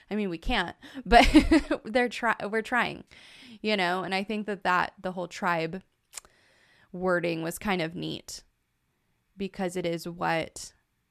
I mean, we can't, but they're try we're trying. You know, and I think that that the whole tribe wording was kind of neat because it is what